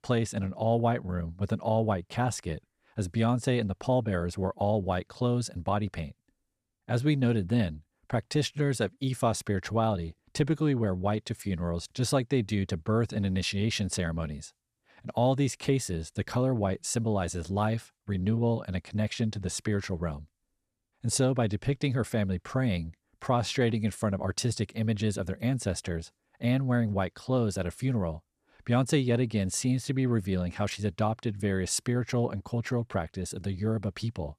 place in an all-white room with an all-white casket, as Beyonce and the pallbearers wore all-white clothes and body paint. As we noted then, practitioners of Ifa spirituality typically wear white to funerals just like they do to birth and initiation ceremonies. In all these cases, the color white symbolizes life, renewal and a connection to the spiritual realm and so by depicting her family praying prostrating in front of artistic images of their ancestors and wearing white clothes at a funeral beyonce yet again seems to be revealing how she's adopted various spiritual and cultural practice of the yoruba people